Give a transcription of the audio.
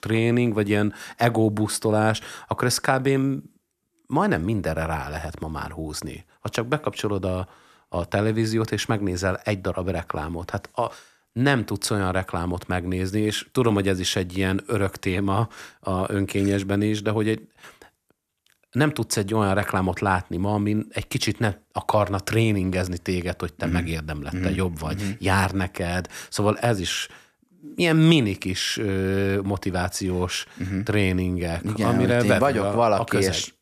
tréning, vagy ilyen ego akkor ezt kb. majdnem mindenre rá lehet ma már húzni. Ha csak bekapcsolod a, a televíziót, és megnézel egy darab reklámot, hát a nem tudsz olyan reklámot megnézni, és tudom, hogy ez is egy ilyen örök téma, a önkényesben is, de hogy egy, nem tudsz egy olyan reklámot látni ma, min egy kicsit nem akarna tréningezni téged, hogy te uh-huh. megérdemlette uh-huh. jobb vagy, uh-huh. jár neked. Szóval ez is ilyen mini kis motivációs uh-huh. tréningek, Igen, amire én vagyok a, valaki a és,